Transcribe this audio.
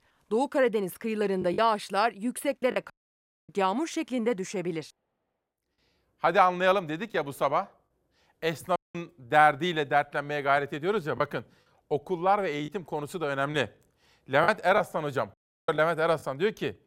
Doğu Karadeniz kıyılarında yağışlar yükseklere karla karışık yağmur şeklinde düşebilir. Hadi anlayalım dedik ya bu sabah. Esnafın derdiyle dertlenmeye gayret ediyoruz ya bakın okullar ve eğitim konusu da önemli. Levent Eraslan hocam, Profesör Levent Eraslan diyor ki